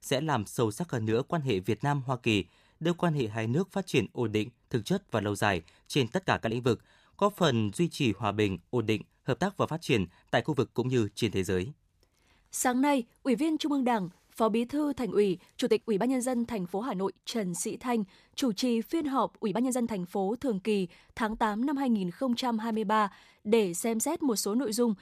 sẽ làm sâu sắc hơn nữa quan hệ Việt Nam-Hoa Kỳ, đưa quan hệ hai nước phát triển ổn định, thực chất và lâu dài trên tất cả các lĩnh vực, có phần duy trì hòa bình, ổn định, hợp tác và phát triển tại khu vực cũng như trên thế giới. Sáng nay, Ủy viên Trung ương Đảng, Phó Bí thư Thành ủy, Chủ tịch Ủy ban nhân dân thành phố Hà Nội Trần Thị Thanh chủ trì phiên họp Ủy ban nhân dân thành phố thường kỳ tháng 8 năm 2023 để xem xét một số nội dung